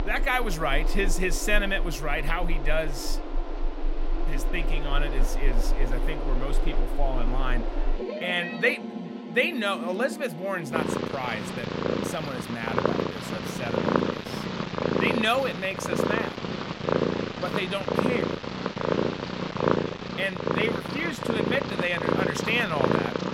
that guy was right his his sentiment was right how he does his thinking on it is, is is i think where most people fall in line and they they know elizabeth warren's not surprised that someone is mad about this or upset about this they know it makes us mad but they don't care and they refuse to admit that they under, understand all that